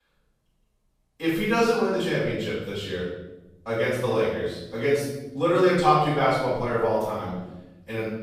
If he doesn't win the championship this year against the Lakers, against literally a top two basketball player of all time, and an